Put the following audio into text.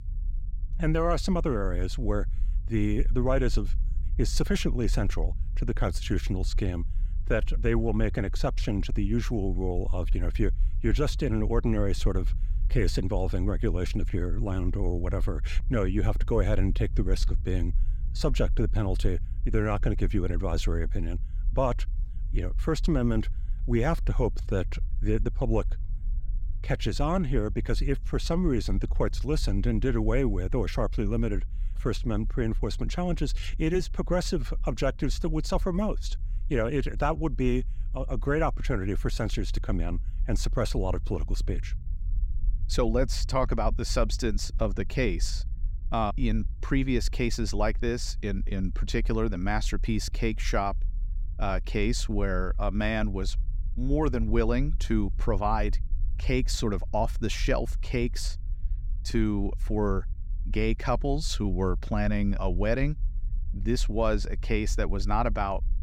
and there are some other areas where the the right is of is sufficiently central to the constitutional scheme that they will make an exception to the usual rule of, you know, if you you're just in an ordinary sort of case involving regulation of your land or whatever, no, you have to go ahead and take the risk of being subject to the penalty. They're not going to give you an advisory opinion. But, you know, First Amendment, we have to hope that the, the public catches on here because if for some reason the courts listened and did away with or sharply limited First Amendment pre enforcement challenges, it is progressive objectives that would suffer most. You know, it, that would be a, a great opportunity for censors to come in and suppress a lot of political speech. So let's talk about the substance of the case. Uh, in previous cases like this, in, in particular, the masterpiece Cake Shop a case where a man was more than willing to provide cakes, sort of off-the-shelf cakes, to for gay couples who were planning a wedding. this was a case that was not about